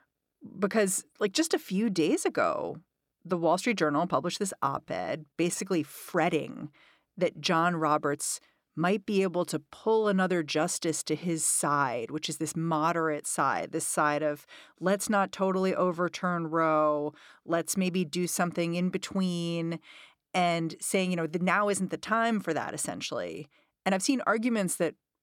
Because like just a few days ago, the Wall Street Journal published this op-ed basically fretting that John Roberts might be able to pull another justice to his side, which is this moderate side, this side of let's not totally overturn Roe, let's maybe do something in between, and saying, you know, the now isn't the time for that, essentially. And I've seen arguments that